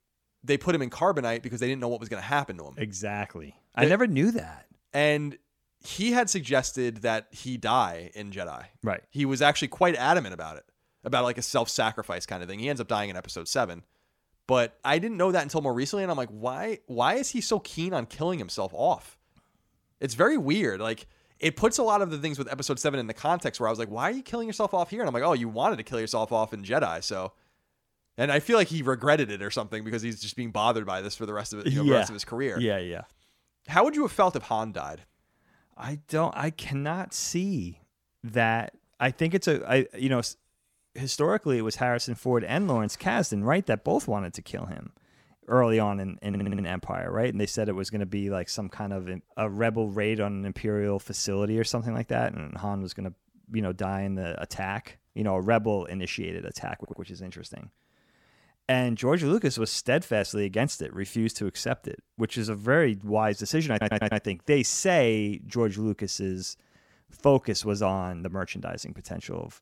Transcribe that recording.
they put him in carbonite because they didn't know what was going to happen to him exactly they, i never knew that and he had suggested that he die in jedi right he was actually quite adamant about it about like a self-sacrifice kind of thing he ends up dying in episode 7 but i didn't know that until more recently and i'm like why why is he so keen on killing himself off it's very weird. Like it puts a lot of the things with episode seven in the context where I was like, "Why are you killing yourself off here?" And I'm like, "Oh, you wanted to kill yourself off in Jedi, so," and I feel like he regretted it or something because he's just being bothered by this for the rest of you know, yeah. rest of his career. Yeah, yeah. How would you have felt if Han died? I don't. I cannot see that. I think it's a. I you know, historically, it was Harrison Ford and Lawrence Kasdan right that both wanted to kill him. Early on in, in Empire, right, and they said it was going to be like some kind of an, a rebel raid on an imperial facility or something like that, and Han was going to, you know, die in the attack. You know, a rebel initiated attack, which is interesting. And George Lucas was steadfastly against it, refused to accept it, which is a very wise decision, I think. They say George Lucas's focus was on the merchandising potential of